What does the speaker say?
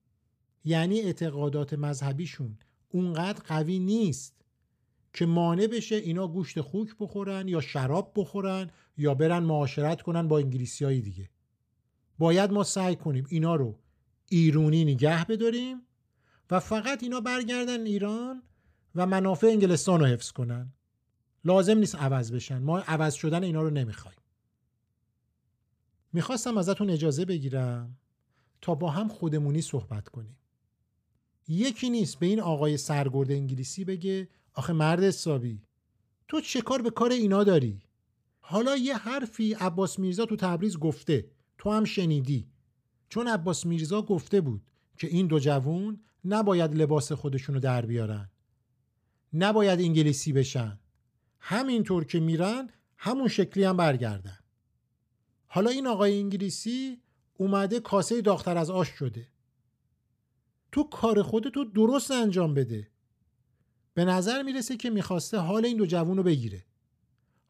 یعنی اعتقادات مذهبیشون اونقدر قوی نیست که مانع بشه اینا گوشت خوک بخورن یا شراب بخورن یا برن معاشرت کنن با انگلیسی دیگه باید ما سعی کنیم اینا رو ایرونی نگه بداریم و فقط اینا برگردن ایران و منافع انگلستان رو حفظ کنن لازم نیست عوض بشن ما عوض شدن اینا رو نمیخوایم میخواستم ازتون اجازه بگیرم تا با هم خودمونی صحبت کنیم یکی نیست به این آقای سرگرد انگلیسی بگه آخه مرد حسابی تو چه کار به کار اینا داری حالا یه حرفی عباس میرزا تو تبریز گفته تو هم شنیدی چون عباس میرزا گفته بود که این دو جوون نباید لباس خودشونو در بیارن نباید انگلیسی بشن همینطور که میرن همون شکلی هم برگردن حالا این آقای انگلیسی اومده کاسه دختر از آش شده تو کار خودتو درست انجام بده به نظر میرسه که میخواسته حال این دو جوون رو بگیره